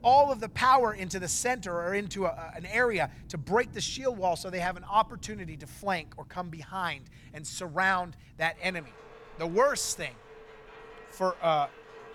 all of the power into the center or into a, an area to break the shield wall so they have an opportunity to flank or come behind and surround that enemy. The worst thing for a,